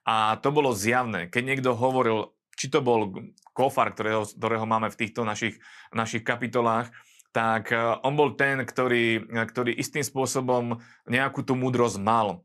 A to bolo zjavné. Keď niekto hovoril, či to bol kofar, ktorého, ktorého máme v týchto našich, našich kapitolách, tak on bol ten, ktorý, ktorý istým spôsobom nejakú tú múdrosť mal.